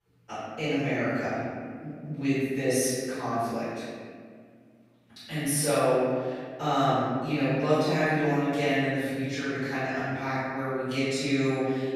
uh, in America with this conflict. And so, um, you know, would love to have you on again in the future to kind of unpack where we get to,